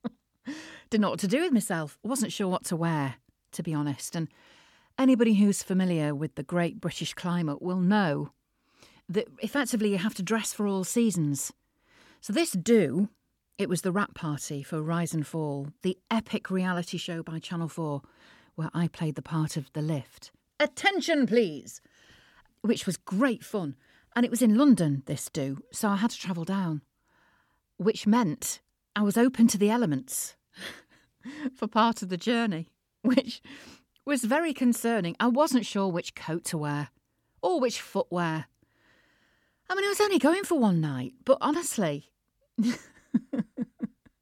Didn't know what to do with myself. Wasn't sure what to wear, to be honest. And Anybody who's familiar with the great British climate will know that effectively you have to dress for all seasons. So, this do, it was the rap party for Rise and Fall, the epic reality show by Channel 4, where I played the part of the lift. Attention, please! Which was great fun. And it was in London, this do, so I had to travel down, which meant I was open to the elements for part of the journey, which. was very concerning. I wasn't sure which coat to wear or which footwear. I mean, I was only going for one night, but honestly,